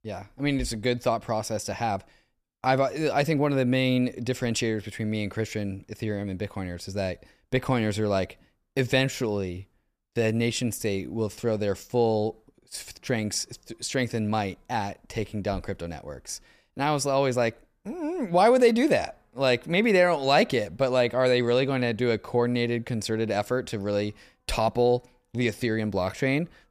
Yeah, I mean it's a good thought process to have. I've I think one of the main differentiators between me and Christian Ethereum and Bitcoiners is that Bitcoiners are like eventually the nation state will throw their full strength, strength and might at taking down crypto networks, and I was always like, mm, why would they do that? like maybe they don't like it but like are they really going to do a coordinated concerted effort to really topple the ethereum blockchain